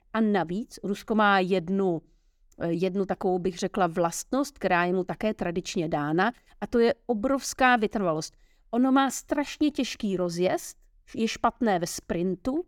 A navíc Rusko má jednu, jednu takovou, bych řekla, vlastnost, která je mu také tradičně dána, a to je obrovská vytrvalost. Ono má strašně těžký rozjezd, je špatné ve sprintu,